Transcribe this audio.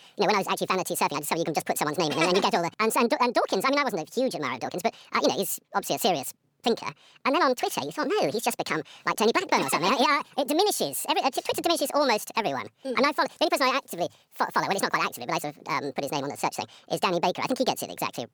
you know, when I was actually vanity surfing, I discovered you can just put someone's name in and, and you get all the. And, and, and Dawkins, I mean, I wasn't a huge admirer of Dawkins, but uh, you know, he's obviously a serious thinker. And then, on Twitter, you thought no he 's just become like Tony Blackburn or something I mean, it, uh, it diminishes every, uh, t- Twitter diminishes almost everyone mm-hmm. i now follow the only person I actively fo- follow well it 's not quite actively, but I sort of um, put his name on the search thing is Danny Baker. I think he gets it exactly